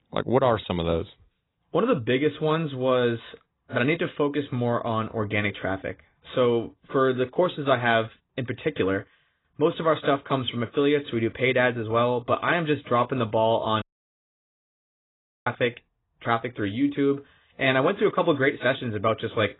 Like, what are some of those? One of the biggest ones was that I need to focus more on organic traffic. So, for the courses I have in particular, most of our stuff comes from affiliates. We do paid ads as well, but I am just dropping the ball on traffic, traffic through YouTube. And I went through a couple of great sessions about just like